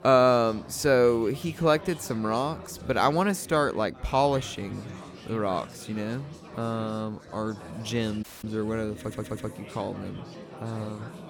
Um, so he collected some rocks, but I want to start like polishing the rocks, you know, um, or gems or whatever the fuck you call them, um,